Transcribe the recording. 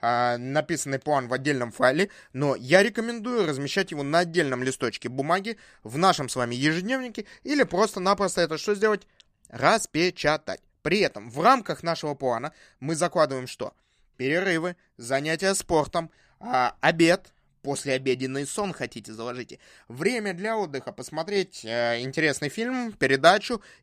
э, написанный план в отдельном файле но я рекомендую размещать его на отдельном листочке бумаги в нашем с вами ежедневнике или просто-напросто это что сделать? Распечатать. При этом в рамках нашего плана мы закладываем что? Перерывы, занятия спортом, э, обед, после обеденный сон хотите заложите, время для отдыха, посмотреть э, интересный фильм, передачу